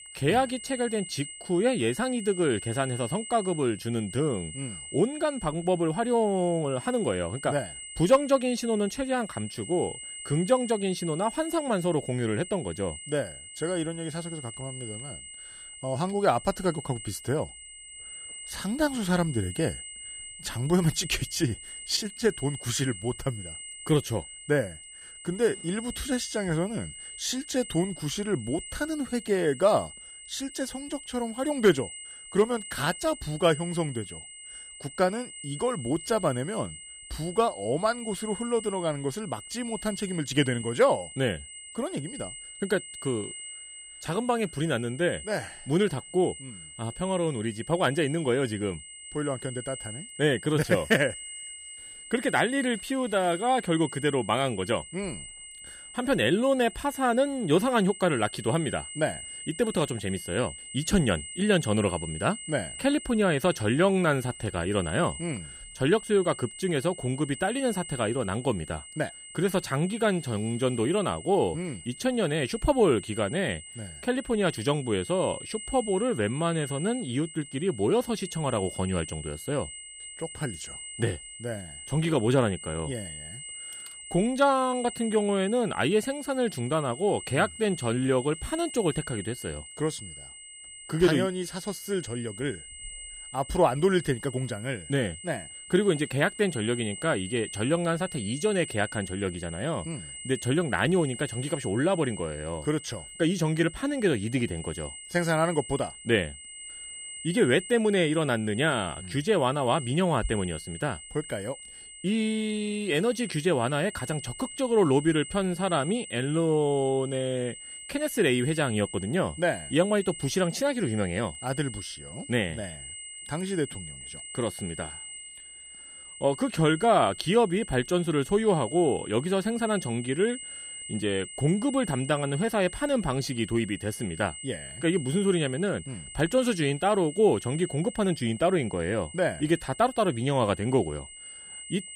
계약이 체결된 직후에 예상 이득을 계산해서 성과급을 주는 등온갖 방법을 활용을 하는 거예요. 그러니까 네. 부정적인 신호는 최대한 감추고 긍정적인 신호나 환상만 서로 공유를 했던 거죠. 네, 제가 이런 얘기 사서 가끔 합니다만 어, 한국의 아파트 가격하고 비슷해요. 상당수 사람들에게 장부에만 찍혀 있지 실제 돈 구실을 못 합니다. 그렇죠. 네. 근데 일부 투자 시장에서는 실제 돈 구실을 못 하는 회계가 실제 성적처럼 활용되죠. 그러면 가짜 부가 형성되죠. 국가는 이걸 못 잡아내면 부가 엄한 곳으로 흘러들어가는 것을 막지 못한 책임을 지게 되는 거죠. 네. 그런 얘기입니다. 그러니까, 그, 작은 방에 불이 났는데, 네. 문을 닫고, 음. 아, 평화로운 우리 집하고 앉아 있는 거예요, 지금. 보일러 안 켰는데 따뜻하네? 네, 그렇죠. 네. 그렇게 난리를 피우다가 결국 그대로 망한 거죠. 음. 한편 앨론의 파산은 요상한 효과를 낳기도 합니다. 네. 이때부터가 좀 재밌어요. 2000년, 1년 전으로 가봅니다. 네. 캘리포니아에서 전력난 사태가 일어나요. 음. 전력 수요가 급증해서 공급이 딸리는 사태가 일어난 겁니다. 네. 그래서 장기간 정전도 일어나고, 음. 2000년에 슈퍼볼 기간에 네. 캘리포니아 주정부에서 슈퍼볼을 웬만해서는 이웃들끼리 모여서 시청하라고 권유할 정도였어요. 쪽팔리죠. 네. 네. 전기가 모자라니까요. 예. 공장 같은 경우에는 아예 생산을 중단하고 계약된 전력을 파는 쪽을 택하기도 했어요. 그렇습니다. 그게 당연히 좀... 사서 쓸 전력을 앞으로 안 돌릴 테니까, 공장을. 네. 네. 그리고 이제 계약된 전력이니까 이게 전력난 사태 이전에 계약한 전력이잖아요. 음. 근데 전력난이 오니까 전기값이 올라 버린 거예요. 그렇죠. 그러니까 이 전기를 파는 게더 이득이 된 거죠. 생산하는 것보다. 네. 이게 왜 때문에 일어났느냐 음. 규제 완화와 민영화 때문이었습니다. 볼까요? 이 에너지 규제 완화에 가장 적극적으로 로비를 편 사람이 엘론의 케네스 레이 회장이었거든요. 네. 이 양반이 또 부시랑 친하기로 유명해요. 아들 부시요. 네. 네. 당시 대통령이죠. 그렇습니다. 어그 결과 기업이 발전소를 소유하고 여기서 생산한 전기를 이제 공급을 담당하는 회사에 파는 방식이 도입이 됐습니다. 예. 그니까 이게 무슨 소리냐면은 음. 발전소 주인 따로 고 전기 공급하는 주인 따로인 거예요. 네. 이게 다 따로따로 민영화가 된 거고요.